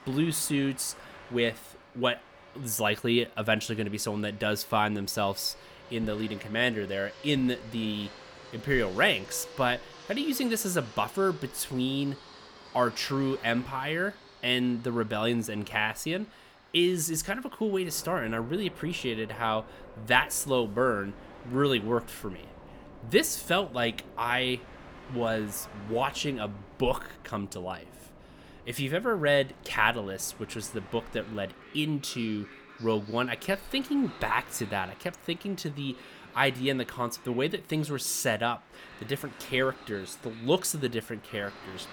blue suits with what is likely eventually going to be someone that does find themselves in the leading commander there in the. Imperial ranks, but kind of using this as a buffer between our true empire and the rebellions and Cassian is, is kind of a cool way to start. And I really appreciated how that slow burn really worked for me. This felt like I was watching a book come to life. If you've ever read Catalyst, which was the book that led into. Rogue One, I kept thinking back to that. I kept thinking to the idea and the concept, the way that things were set up, the different characters, the looks of the different characters.